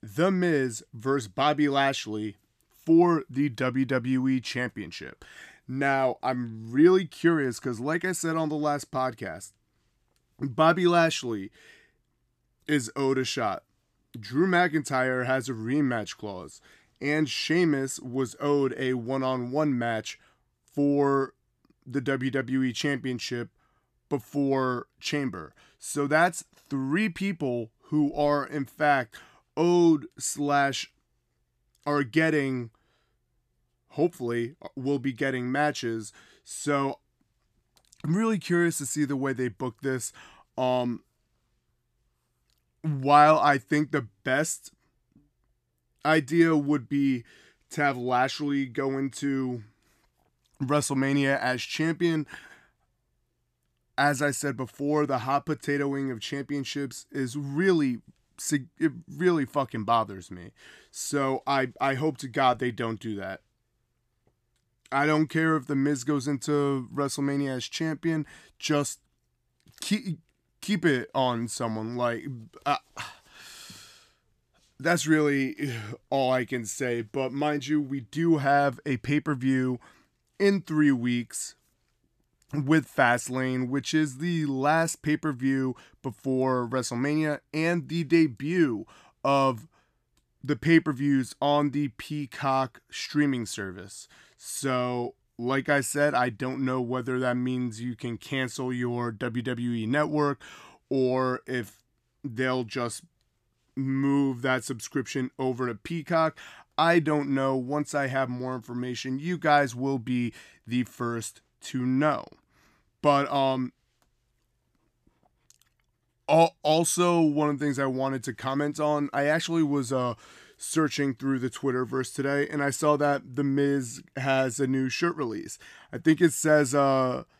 The Miz versus Bobby Lashley for the WWE Championship. Now, I'm really curious because, like I said on the last podcast, Bobby Lashley is owed a shot, Drew McIntyre has a rematch clause. And Sheamus was owed a one on one match for the WWE Championship before Chamber. So that's three people who are, in fact, owed slash are getting, hopefully, will be getting matches. So I'm really curious to see the way they book this. Um While I think the best. Idea would be to have Lashley go into WrestleMania as champion. As I said before, the hot potato wing of championships is really it really fucking bothers me. So I I hope to god they don't do that. I don't care if the Miz goes into WrestleMania as champion, just keep keep it on someone like uh, that's really all i can say but mind you we do have a pay-per-view in 3 weeks with Fast Lane which is the last pay-per-view before WrestleMania and the debut of the pay-per-views on the Peacock streaming service so like i said i don't know whether that means you can cancel your WWE network or if they'll just Move that subscription over to Peacock. I don't know. Once I have more information, you guys will be the first to know. But, um, also, one of the things I wanted to comment on, I actually was, uh, searching through the Twitterverse today and I saw that The Miz has a new shirt release. I think it says, uh,